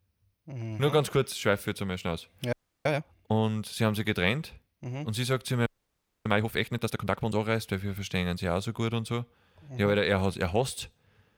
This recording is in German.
Nur ganz kurz schweift zum Beispiel Aus. Ja, ja. Und sie haben sich getrennt. Mhm. Und sie sagt zu mir, ich hoffe echt nicht, dass der Kontakt bei uns auch weil wir verstehen ja auch so gut und so. Mhm. Ja, weil der er, er-, er-, er-, er- hasst es.